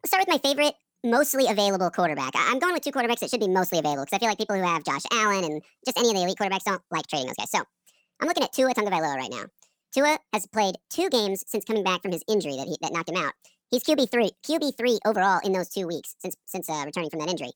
Let's start with my favorite, mostly available quarterback. I, I'm going with two quarterbacks that should be mostly available because I feel like people who have Josh Allen and just any of the elite quarterbacks don't like trading those guys. So, I'm looking at Tua Tungavailoa right now. Tua has played 2 games since coming back from his injury that he that knocked him out. He's QB3, three, QB3 three overall in those 2 weeks since since uh, returning from that injury.